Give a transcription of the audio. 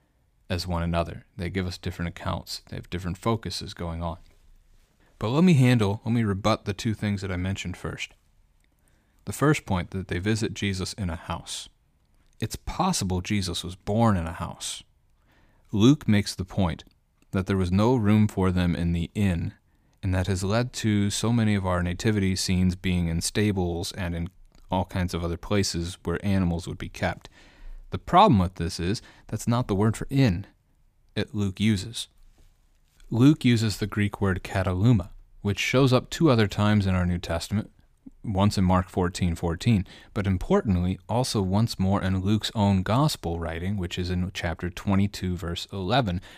as one another they give us different accounts they have different focuses going on. but let me handle let me rebut the two things that i mentioned first the first point that they visit jesus in a house it's possible jesus was born in a house. Luke makes the point that there was no room for them in the inn, and that has led to so many of our nativity scenes being in stables and in all kinds of other places where animals would be kept. The problem with this is that's not the word for inn that Luke uses. Luke uses the Greek word kataluma, which shows up two other times in our New Testament once in mark fourteen fourteen but importantly also once more in luke's own gospel writing which is in chapter twenty two verse eleven